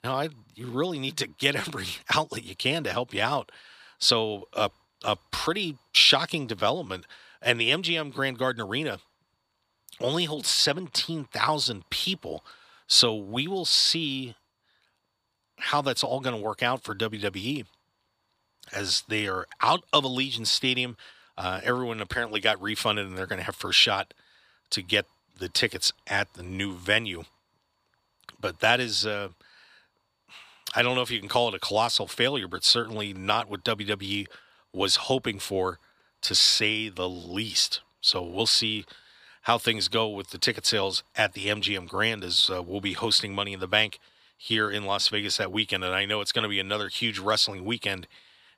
know, I you really need to get every outlet you can to help you out. So. a uh, a pretty shocking development, and the MGM Grand Garden Arena only holds seventeen thousand people. So we will see how that's all going to work out for WWE as they are out of Allegiant Stadium. Uh, everyone apparently got refunded, and they're going to have first shot to get the tickets at the new venue. But that is—I uh, don't know if you can call it a colossal failure, but certainly not what WWE. Was hoping for to say the least. So we'll see how things go with the ticket sales at the MGM Grand as uh, we'll be hosting Money in the Bank here in Las Vegas that weekend. And I know it's going to be another huge wrestling weekend